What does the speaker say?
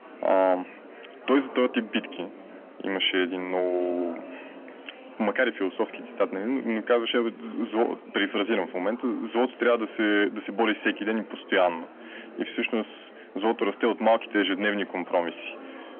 а, той за този ти битки имаше един много... Макар и философски цитат, нали? но, казваше, префразирам в момента, злото трябва да се, да се бори всеки ден и постоянно. И всъщност злото расте от малките ежедневни компромиси.